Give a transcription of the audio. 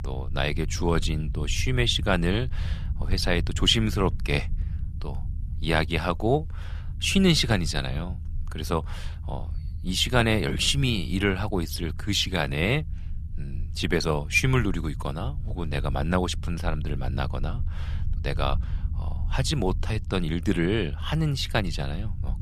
나에게 주어진 또 쉼의 시간을 회사에 또 조심스럽게 또 이야기하고 쉬는 시간이잖아요. 그래서, 어, 이 시간에 열심히 일을 하고 있을 그 시간에, 음, 집에서 쉼을 누리고 있거나, 혹은 내가 만나고 싶은 사람들을 만나거나, 또 내가, 어, 하지 못했던 일들을 하는 시간이잖아요. 어,